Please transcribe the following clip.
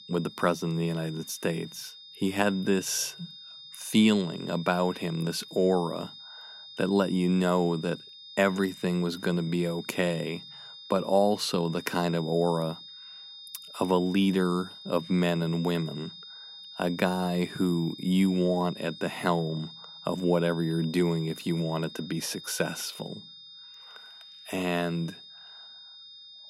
with the president of the united states he had this feeling about him this aura that let you know that everything was going to be okay but also the kind of aura of a leader of men and women a guy who you want at the helm of whatever you're doing, if you want it to be successful. And